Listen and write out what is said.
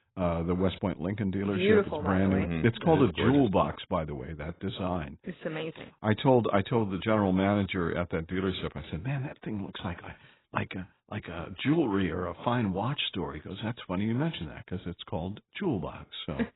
the West Point Lincoln Dealership. Beautiful, it's brand mm-hmm. It's called it a Jewel gorgeous. Box, by the way. That design. It's amazing. I told I told the general manager at that dealership. I said, "Man, that thing looks like." A- like a like a jewelry or a fine watch store. He goes. That's funny you mention that because it's called Jewel Box. So,